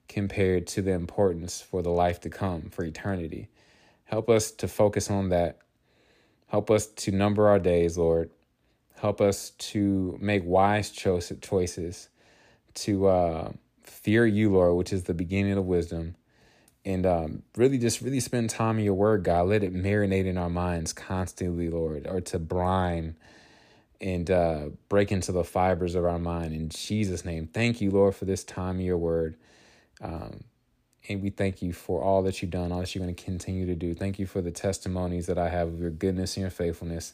compared to the importance for the life to come for eternity, help us to focus on that, help us to number our days, Lord, help us to make wise choices. To uh, fear you, Lord, which is the beginning of the wisdom, and um, really just really spend time in your word, God. Let it marinate in our minds constantly, Lord, or to brine and uh, break into the fibers of our mind. In Jesus' name, thank you, Lord, for this time in your word. Um, and we thank you for all that you've done, all that you're going to continue to do. Thank you for the testimonies that I have of your goodness and your faithfulness.